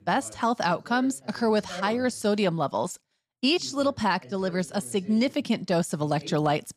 best health outcomes occur with higher sodium levels. Each little pack delivers a significant dose of electrolytes,